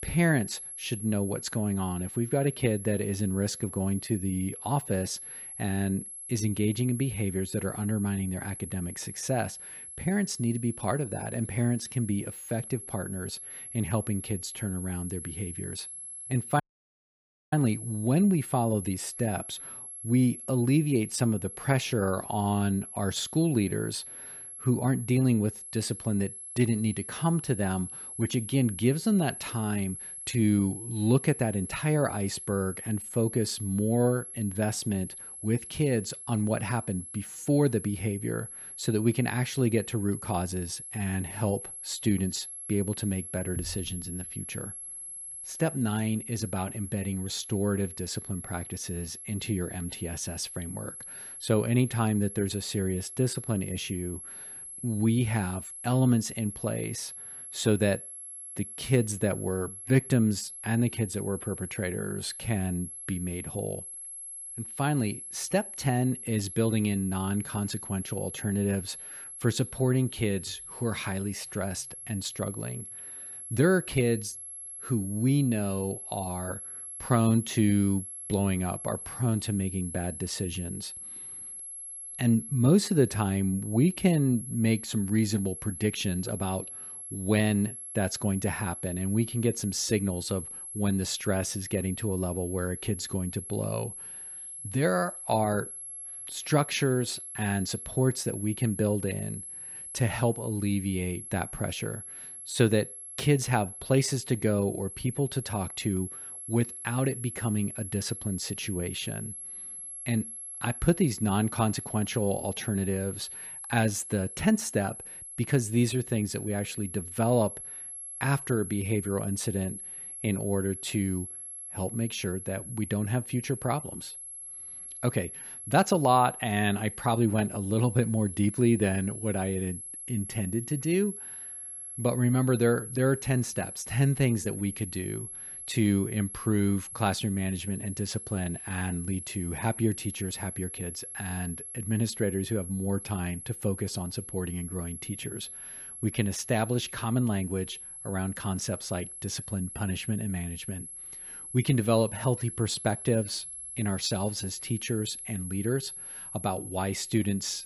Parents should know what's going on if we've got a kid that is in risk of going to the office and is engaging in behaviors that are undermining their academic success. Parents need to be part of that, and parents can be effective partners in helping kids turn around their behaviors. And finally, when we follow these steps, we alleviate some of the pressure on our school leaders who aren't dealing with discipline that didn't need to come to them, which again gives them that time to look at that entire iceberg and focus more investment with kids on what happened before the behavior so that we can actually get to root causes and help students be able to make better decisions in the future. Step nine is about embedding restorative discipline practices into your MTSS framework. So anytime that there's a serious discipline issue, we have elements in place so that the kids that were victims and the kids that were perpetrators can be made whole and finally step 10 is building in non-consequential alternatives for supporting kids who are highly stressed and struggling there are kids who we know are prone to blowing up are prone to making bad decisions and most of the time we can make some reasonable predictions about when that's going to happen and we can get some signals of when the stress is getting to a level where a kid's going to blow there are structures and supports that we can build in to help alleviate that pressure so that kids have places to go or people to talk to without it becoming a discipline situation and I put these non-consequential alternatives as the 10th step because these are things that we actually develop after a behavioral incident in order to help make sure that we don't have future problems. Okay, that's a lot and I probably went a little bit more deeply than what I had intended to do. But remember there there are 10 steps, 10 things that we could do. To improve classroom management and discipline and lead to happier teachers, happier kids, and administrators who have more time to focus on supporting and growing teachers. We can establish common language around concepts like discipline, punishment, and management. We can develop healthy perspectives in ourselves as teachers and leaders about why students